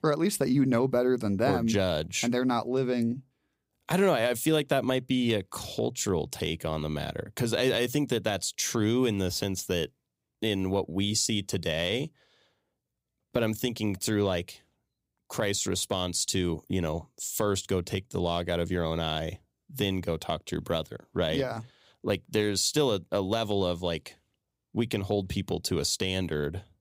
or at least that you know better than them, judge, and they're not living. I don't know, I feel like that might be a cultural take on the matter because I, I think that that's true in the sense that in what we see today, but I'm thinking through like Christ's response to, you know, first, go take the log out of your own eye, then go talk to your brother, right? Yeah, like there's still a, a level of like we can hold people to a standard.